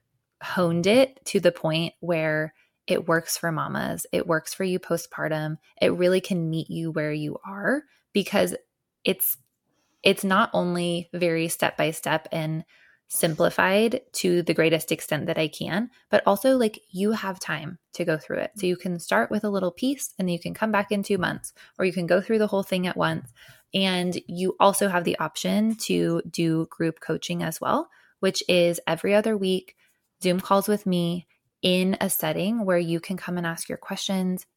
honed it to the point where it works for mamas, it works for you postpartum, it really can meet you where you are because it's it's not only very step by step and. Simplified to the greatest extent that I can, but also like you have time to go through it. So you can start with a little piece and then you can come back in two months or you can go through the whole thing at once. And you also have the option to do group coaching as well, which is every other week, Zoom calls with me in a setting where you can come and ask your questions.